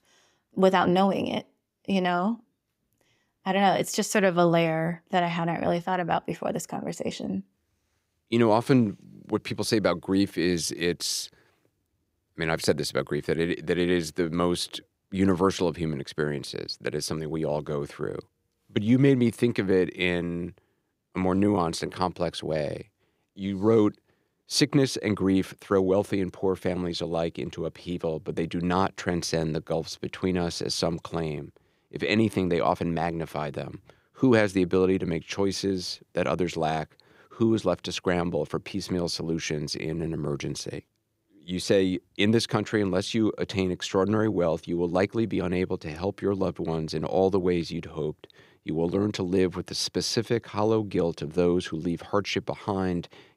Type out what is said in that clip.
without knowing it, you know? I don't know, it's just sort of a layer that I hadn't really thought about before this conversation. You know, often what people say about grief is it's i mean i've said this about grief that it, that it is the most universal of human experiences that is something we all go through but you made me think of it in a more nuanced and complex way you wrote sickness and grief throw wealthy and poor families alike into upheaval but they do not transcend the gulfs between us as some claim if anything they often magnify them who has the ability to make choices that others lack who is left to scramble for piecemeal solutions in an emergency you say in this country unless you attain extraordinary wealth you will likely be unable to help your loved ones in all the ways you'd hoped you will learn to live with the specific hollow guilt of those who leave hardship behind